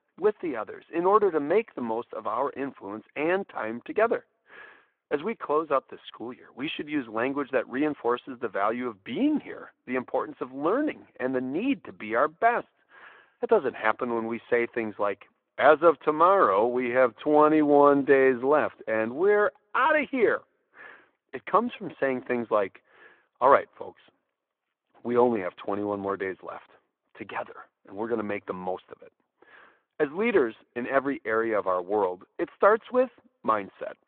With the others in order to make the most of our influence and time together. As we close out this school year, we should use language that reinforces the value of being here, the importance of learning, and the need to be our best. That doesn't happen when we say things like, as of tomorrow, we have 21 days left and we're out of here. It comes from saying things like, all right, folks, we only have 21 more days left together and we're going to make the most of it. As leaders in every area of our world, it starts with mindset.